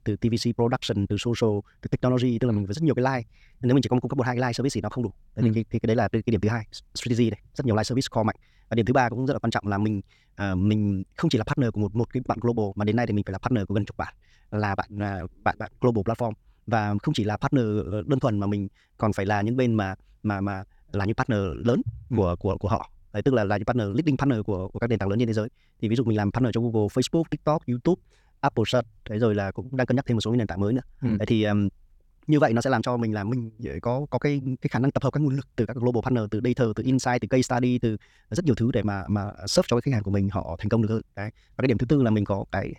từ tvc production từ social từ technology tức là ừ. mình phải rất nhiều cái line nếu mình chỉ có một cung cấp một hai cái line service thì nó không đủ đấy ừ. thì cái, cái, cái đấy là cái điểm thứ hai strategy đây rất nhiều line service core mạnh điểm thứ ba cũng rất là quan trọng là mình uh, mình không chỉ là partner của một một cái bạn global mà đến nay thì mình phải là partner của gần chục bạn là bạn uh, bạn bạn global platform và không chỉ là partner đơn thuần mà mình còn phải là những bên mà mà mà là những partner lớn của, ừ. của của của họ Đấy, tức là là những partner leading partner của của các nền tảng lớn trên thế giới thì ví dụ mình làm partner cho google facebook tiktok youtube Apple Search, thế rồi là cũng đang cân nhắc thêm một số cái nền tảng mới nữa. Ừ. thì um, như vậy nó sẽ làm cho mình là mình dễ có có cái cái khả năng tập hợp các nguồn lực từ các global partner, từ data, từ Insight, từ Case Study, từ rất nhiều thứ để mà mà surf cho cái khách hàng của mình họ thành công được hơn. Đấy. Và cái điểm thứ tư là mình có cái